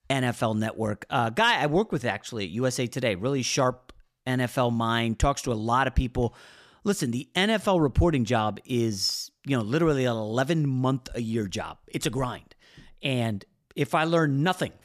NFL Network a guy I work with actually at USA Today, really sharp NFL mind, talks to a lot of people. Listen, the NFL reporting job is you know literally an eleven month a year job. It's a grind, and if I learn nothing